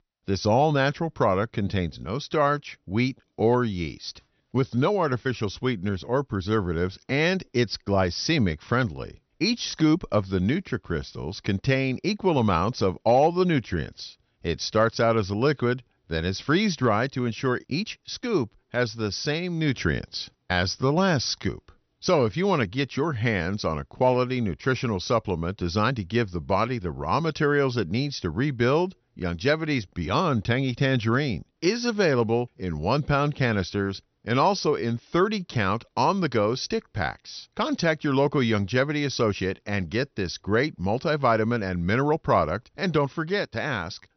This all natural product contains no starch, wheat, or yeast, with no artificial sweeteners or preservatives, and it's glycemic friendly. Each scoop of the Nutri Crystals contains equal amounts of all the nutrients. It starts out as a liquid then is freeze-dried to ensure each scoop has the same nutrients as the last scoop. So if you want to get your hands on a quality nutritional supplement designed to give the body the raw materials it needs to rebuild, Longevity's Beyond Tangy Tangerine is available in one-pound canisters and also in 30 count on the go stick packs. Contact your local longevity associate and get this great multivitamin and mineral product. And don't forget to ask